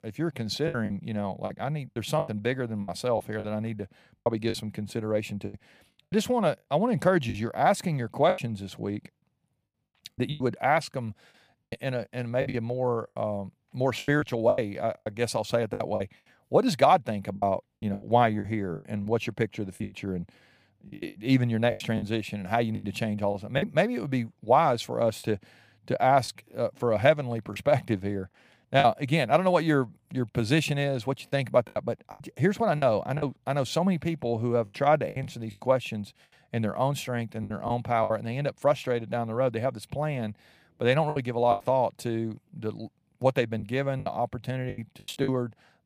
if you're considering you know like i need there's something bigger than myself here that i need to probably give some consideration to i just want to i want to encourage you as you're asking your questions this week that you would ask them in, in a, in maybe a more, uh, more spiritual way I, I guess i'll say it that way what does God think about you know why you're here and what's your picture of the future and even your next transition and how you need to change all of that? Maybe, maybe it would be wise for us to to ask uh, for a heavenly perspective here. Now, again, I don't know what your your position is, what you think about that, but I, here's what I know: I know I know so many people who have tried to answer these questions in their own strength and their own power, and they end up frustrated down the road. They have this plan, but they don't really give a lot of thought to the, what they've been given, the opportunity to steward.